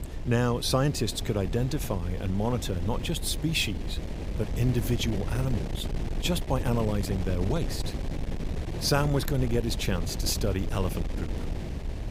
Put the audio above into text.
Now, scientists could identify and monitor not just species, but individual animals, just by analyzing their waste. Sam was going to get his chance to study elephant poop.